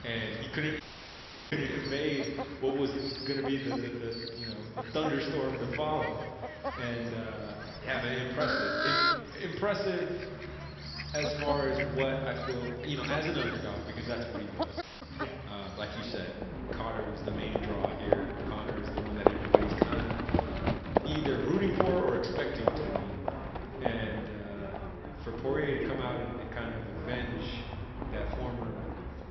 and he couldn't couldn't evade what was going to be the, the the you know the thunderstorm to follow. And uh, yeah, man, impressive, impressive as far as what i feel you know as an underdog because that's what he was yeah um, like you said connor was the main draw here connor is the one that everybody's kind of either rooting for or expecting to win and uh, for poirier to come out and, and kind of avenge that former